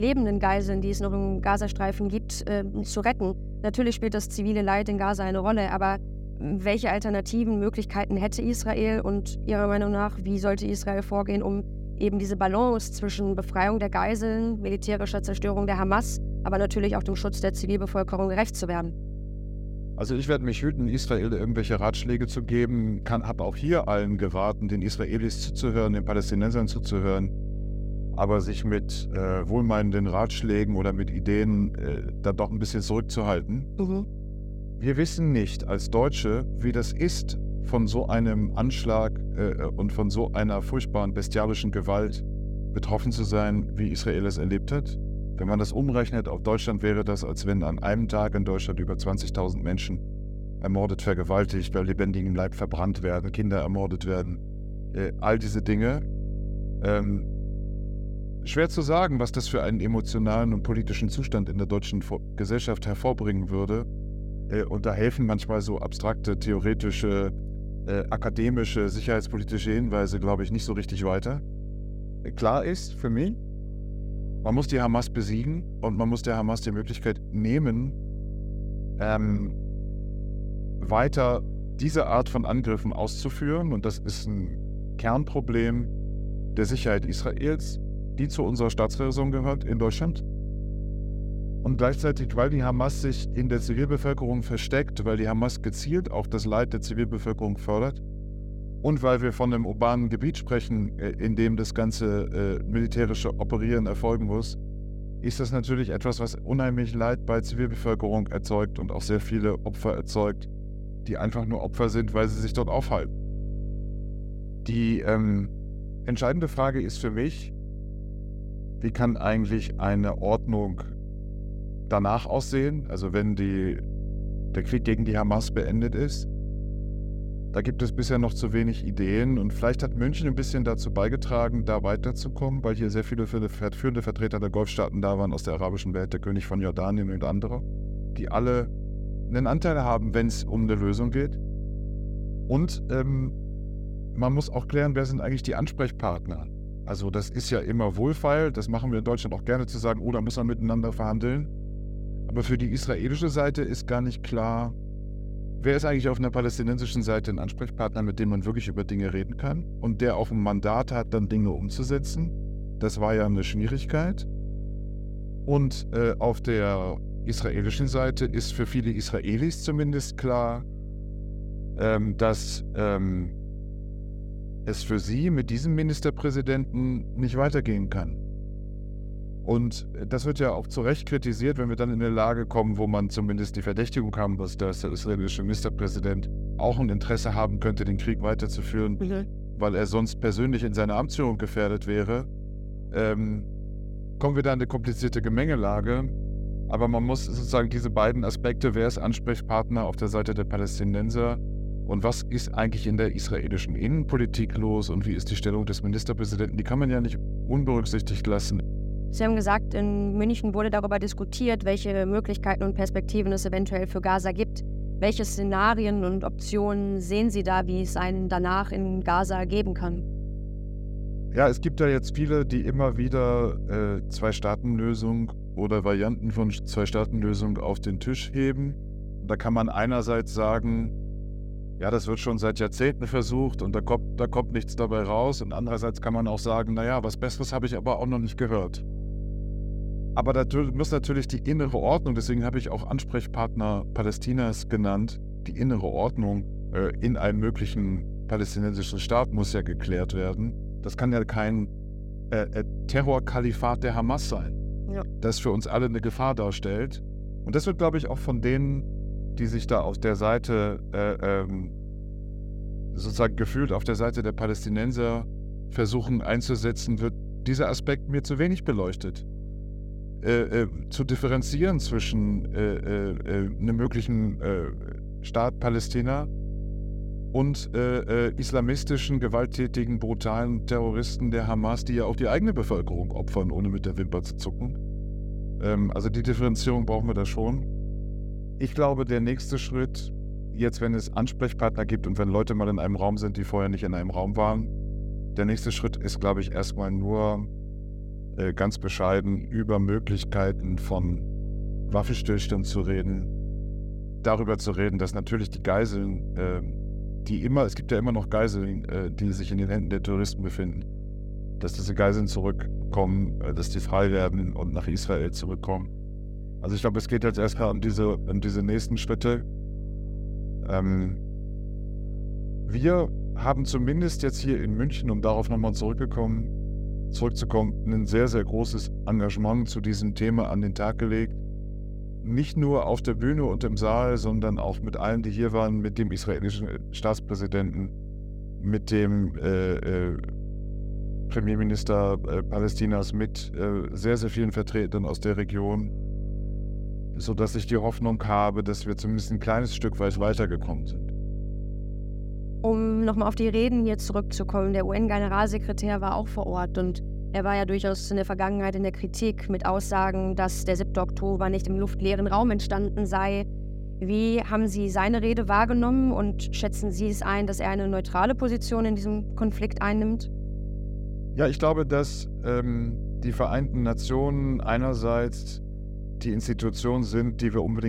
Geiseln, die es noch im Gazastreifen gibt, äh, zu retten? Natürlich spielt das zivile Leid in Gaza eine Rolle, aber welche Alternativen, Möglichkeiten hätte Israel? Und Ihrer Meinung nach, wie sollte Israel vorgehen, um eben diese Balance zwischen Befreiung der Geiseln, militärischer Zerstörung der Hamas? aber natürlich auch dem Schutz der Zivilbevölkerung gerecht zu werden. Also ich werde mich hüten, Israel irgendwelche Ratschläge zu geben, habe auch hier allen gewartet, den Israelis zuzuhören, den Palästinensern zuzuhören, aber sich mit äh, wohlmeinenden Ratschlägen oder mit Ideen äh, da doch ein bisschen zurückzuhalten. Mhm. Wir wissen nicht als Deutsche, wie das ist, von so einem Anschlag äh, und von so einer furchtbaren bestialischen Gewalt betroffen zu sein, wie Israel es erlebt hat. Wenn man das umrechnet auf Deutschland, wäre das, als wenn an einem Tag in Deutschland über 20.000 Menschen ermordet, vergewaltigt, bei lebendigem Leib verbrannt werden, Kinder ermordet werden. Äh, all diese Dinge. Ähm, schwer zu sagen, was das für einen emotionalen und politischen Zustand in der deutschen Vo- Gesellschaft hervorbringen würde. Äh, und da helfen manchmal so abstrakte, theoretische, äh, akademische, sicherheitspolitische Hinweise, glaube ich, nicht so richtig weiter. Äh, klar ist für mich. Man muss die Hamas besiegen und man muss der Hamas die Möglichkeit nehmen, ähm, weiter diese Art von Angriffen auszuführen. Und das ist ein Kernproblem der Sicherheit Israels, die zu unserer Staatsversion gehört in Deutschland. Und gleichzeitig, weil die Hamas sich in der Zivilbevölkerung versteckt, weil die Hamas gezielt auch das Leid der Zivilbevölkerung fördert. Und weil wir von einem urbanen Gebiet sprechen, in dem das ganze äh, militärische Operieren erfolgen muss, ist das natürlich etwas, was unheimlich Leid bei Zivilbevölkerung erzeugt und auch sehr viele Opfer erzeugt, die einfach nur Opfer sind, weil sie sich dort aufhalten. Die ähm, entscheidende Frage ist für mich, wie kann eigentlich eine Ordnung danach aussehen, also wenn die, der Krieg gegen die Hamas beendet ist. Da gibt es bisher noch zu wenig Ideen. Und vielleicht hat München ein bisschen dazu beigetragen, da weiterzukommen, weil hier sehr viele führende Vertreter der Golfstaaten da waren, aus der arabischen Welt, der König von Jordanien und andere, die alle einen Anteil haben, wenn es um eine Lösung geht. Und ähm, man muss auch klären, wer sind eigentlich die Ansprechpartner? Also, das ist ja immer wohlfeil. Das machen wir in Deutschland auch gerne zu sagen, oh, da muss man miteinander verhandeln. Aber für die israelische Seite ist gar nicht klar. Wer ist eigentlich auf der palästinensischen Seite ein Ansprechpartner, mit dem man wirklich über Dinge reden kann und der auch ein Mandat hat, dann Dinge umzusetzen? Das war ja eine Schwierigkeit. Und äh, auf der israelischen Seite ist für viele Israelis zumindest klar, ähm, dass ähm, es für sie mit diesem Ministerpräsidenten nicht weitergehen kann. Und das wird ja auch zu Recht kritisiert, wenn wir dann in eine Lage kommen, wo man zumindest die Verdächtigung haben, dass der israelische Ministerpräsident auch ein Interesse haben könnte, den Krieg weiterzuführen, okay. weil er sonst persönlich in seiner Amtsführung gefährdet wäre. Ähm, kommen wir da in eine komplizierte Gemengelage. Aber man muss sozusagen diese beiden Aspekte, wer ist Ansprechpartner auf der Seite der Palästinenser und was ist eigentlich in der israelischen Innenpolitik los und wie ist die Stellung des Ministerpräsidenten? Die kann man ja nicht unberücksichtigt lassen. Sie haben gesagt, in München wurde darüber diskutiert, welche Möglichkeiten und Perspektiven es eventuell für Gaza gibt. Welche Szenarien und Optionen sehen Sie da, wie es einen danach in Gaza geben kann? Ja, es gibt da ja jetzt viele, die immer wieder äh, zwei staaten oder Varianten von zwei staaten auf den Tisch heben. Und da kann man einerseits sagen, ja, das wird schon seit Jahrzehnten versucht und da kommt, da kommt nichts dabei raus. Und andererseits kann man auch sagen, naja, was Besseres habe ich aber auch noch nicht gehört. Aber da muss natürlich die innere Ordnung, deswegen habe ich auch Ansprechpartner Palästinas genannt, die innere Ordnung äh, in einem möglichen palästinensischen Staat muss ja geklärt werden. Das kann ja kein äh, Terrorkalifat der Hamas sein, ja. das für uns alle eine Gefahr darstellt. Und das wird, glaube ich, auch von denen, die sich da auf der Seite, äh, ähm, sozusagen gefühlt auf der Seite der Palästinenser versuchen einzusetzen, wird dieser Aspekt mir zu wenig beleuchtet. Äh, zu differenzieren zwischen äh, äh, einem möglichen äh, Staat Palästina und äh, äh, islamistischen, gewalttätigen, brutalen Terroristen der Hamas, die ja auch die eigene Bevölkerung opfern, ohne mit der Wimper zu zucken. Ähm, also die Differenzierung brauchen wir da schon. Ich glaube, der nächste Schritt, jetzt, wenn es Ansprechpartner gibt und wenn Leute mal in einem Raum sind, die vorher nicht in einem Raum waren, der nächste Schritt ist, glaube ich, erstmal nur. Ganz bescheiden über Möglichkeiten von Waffenstillstand zu reden, darüber zu reden, dass natürlich die Geiseln, äh, die immer, es gibt ja immer noch Geiseln, äh, die sich in den Händen der Touristen befinden, dass diese Geiseln zurückkommen, äh, dass die frei werden und nach Israel zurückkommen. Also, ich glaube, es geht jetzt erst gerade um, um diese nächsten Schritte. Ähm, wir haben zumindest jetzt hier in München, um darauf nochmal zurückgekommen, zurückzukommen, ein sehr sehr großes Engagement zu diesem Thema an den Tag gelegt, nicht nur auf der Bühne und im Saal, sondern auch mit allen, die hier waren, mit dem israelischen Staatspräsidenten, mit dem äh, äh, Premierminister äh, Palästinas, mit äh, sehr sehr vielen Vertretern aus der Region, so dass ich die Hoffnung habe, dass wir zumindest ein kleines Stück weit weitergekommen sind. Um nochmal auf die Reden hier zurückzukommen, der UN-Generalsekretär war auch vor Ort und er war ja durchaus in der Vergangenheit in der Kritik mit Aussagen, dass der 7. Oktober nicht im luftleeren Raum entstanden sei. Wie haben Sie seine Rede wahrgenommen und schätzen Sie es ein, dass er eine neutrale Position in diesem Konflikt einnimmt? Ja, ich glaube, dass ähm, die Vereinten Nationen einerseits die Institution sind, die wir